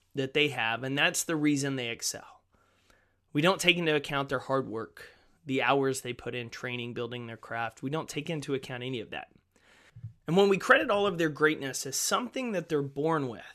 That they have, and that's the reason they excel. We don't take into account their hard work, the hours they put in training, building their craft. We don't take into account any of that. And when we credit all of their greatness as something that they're born